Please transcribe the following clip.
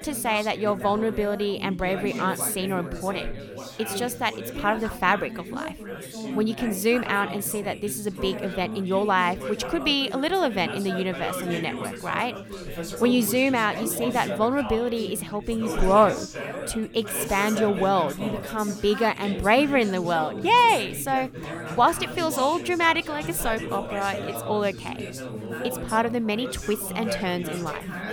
to say that your vulnerability and bravery aren't seen or important. It's just that it's part of the fabric of life. When you can zoom out and see that this is a big event in your life, which could be a little event in the universe and your network, right? When you zoom out, you see that vulnerability is helping you grow to expand your world. You become bigger and braver in the world. Yay! So, whilst it feels all dramatic like a soap opera, it's all okay. It's part of the many twists and turns in life.